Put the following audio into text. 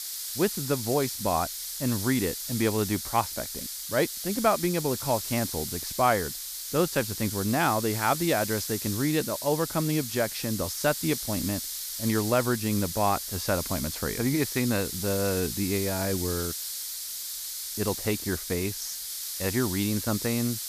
with the voice bot and read it and be able to do prospecting. Right? Think about being able to call canceled, expired those types of things where now they have the address, they can read it, they'll overcome the objection, they'll set the appointment, and you're leveraging the bot to set appointments for you. Have you guys seen the the the AI where it'll take your face? if you're reading something